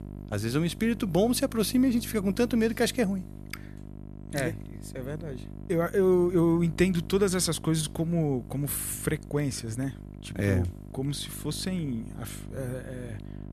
Às vezes um espírito bom se aproxima e a gente fica com tanto medo que acha que é ruim. É, é. isso é verdade. Eu, eu, eu entendo todas essas coisas como, como frequências, né? Tipo, é. como se fossem af, é, é,